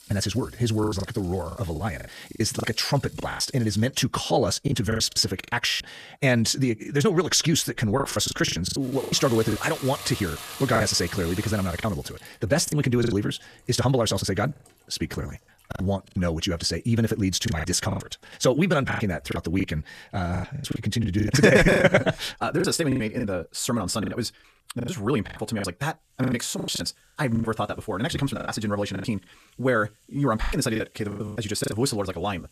and that's His word. His word is like the roar of a lion. It is like a trumpet blast, and it is meant to call us into very specific action. And the there's no real excuse that can work for us as Christians. What we struggle with is I don't want to hear what God has to say clearly because then I'm not accountable to it. The best thing we can do as believers is to humble ourselves and say, "God, speak clearly. I want to know what you have to say, even if it leads to my discomfort. So we've been unpacking that throughout the week, and uh, I guess we could continue to do that today. uh, there's a statement you made in the sermon on Sunday that was, that was just really impactful to me. I was like, "That, I mean, it makes so much sense. I've never thought that before." And it actually comes from that passage in Revelation 19, where you are unpacking this idea that, okay, the, the, as you just said, the voice of the Lord is like a lion,